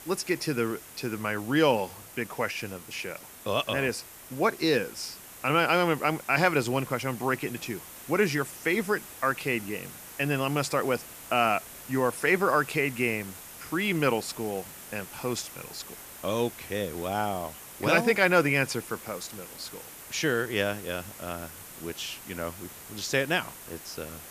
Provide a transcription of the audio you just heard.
let's get to the to the my real big question of the show. Uh oh. That is, what is, I'm, I'm, I'm I have it as one question. I'm going to break it into two. What is your favorite arcade game? And then I'm going to start with uh. Your favorite arcade game, pre middle school and post middle school. Okay, wow. Well, I think I know the answer for post middle school. Sure, yeah, yeah. Uh, which you know, we, we'll just say it now. It's uh,